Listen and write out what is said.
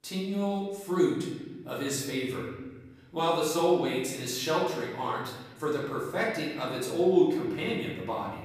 fruit of His favor, while the soul waits in His sheltering arms for the perfecting of its old companion, the body.